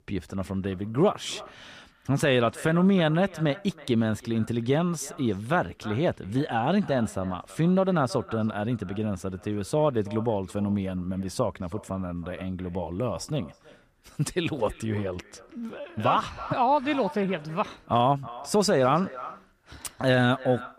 från David Grush. Han säger att fenomenet med icke-mänsklig intelligens är verklighet. Vi är inte ensamma. Fynd av den här sorten är inte begränsade till USA. Det är ett globalt fenomen Men vi saknar fortfarande en global lösning. Det låter ju helt... Va? va? Ja, det låter helt va. Ja, så säger han. Eh,